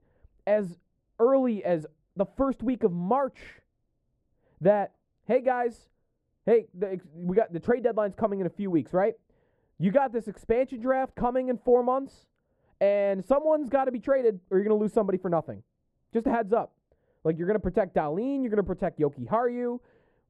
as early as the first week of march that hey guys hey the, we got the trade deadlines coming in a few weeks right you got this expansion draft coming in four months and someone's got to be traded or you're gonna lose somebody for nothing just a heads up like you're gonna protect daleen you're gonna protect yoki haru